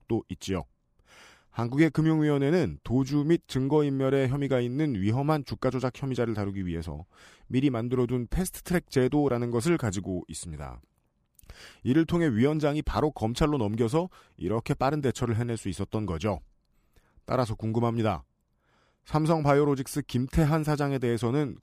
있지요. 한국의 금융위원회는 도주 및 증거인멸의 혐의가 있는 위험한 주가 조작 혐의자를 다루기 위해서 미리 만들어둔 패스트트랙 제도라는 것을 가지고 있습니다. 이를 통해 위원장이 바로 검찰로 넘겨서 이렇게 빠른 대처를 해낼 수 있었던 거죠. 따라서 궁금합니다. 삼성바이오로직스 김태한 사장에 대해서는